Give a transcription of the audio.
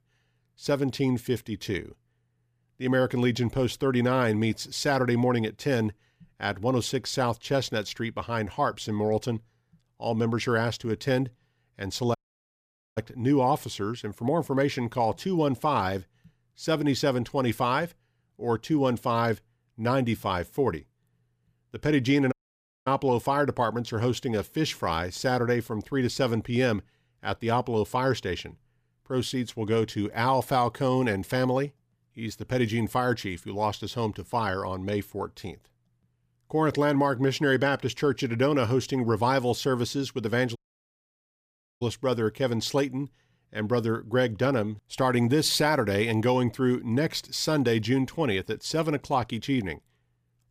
215-1752. The American Legion Post 39 meets Saturday morning at 10 at 106 South Chestnut Street behind Harps in Morrilton. All members are asked to attend and select new officers and for more information call 215-7725 or 215-9540. The Petitjean and Apollo Fire Departments are hosting a fish fry Saturday from 3 to 7 p.m. at the Apollo Fire Station. Proceeds will go to Al Falcone and family. He's the Pettigene Fire Chief who lost his home to fire on May 14th. Corinth Landmark Missionary Baptist Church at Adona hosting revival services with Evangelist Brother Kevin Slayton and Brother Greg Dunham starting this Saturday and going through next Sunday, June 20th at 7 o'clock each evening